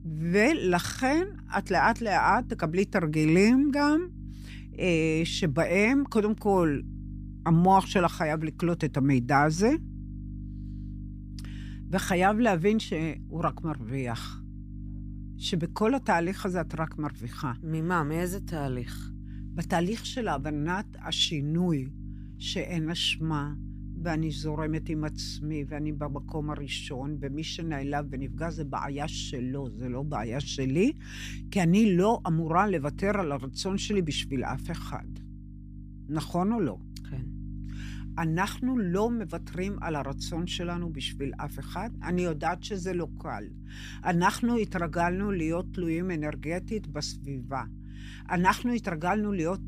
ולכן את לאט לאט תקבלי תרגילים גם. שבהם, קודם כל, המוח שלך חייב לקלוט את המידע הזה, וחייב להבין שהוא רק מרוויח. שבכל התהליך הזה את רק מרוויחה. ממה? מאיזה תהליך? בתהליך של הבנת השינוי שאין אשמה. ואני זורמת עם עצמי, ואני במקום הראשון, ומי שנעלב ונפגע זה בעיה שלו, זה לא בעיה שלי, כי אני לא אמורה לוותר על הרצון שלי בשביל אף אחד. נכון או לא? כן. אנחנו לא מוותרים על הרצון שלנו בשביל אף אחד. אני יודעת שזה לא קל. אנחנו התרגלנו להיות תלויים אנרגטית בסביבה. אנחנו התרגלנו להיות